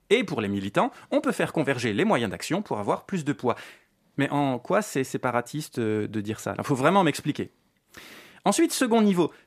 et pour les militants on peut faire converger les moyens d'action pour avoir plus de poids mais en quoi c'est séparatiste de dire ça? il faut vraiment m'expliquer Ensuite, second niveau.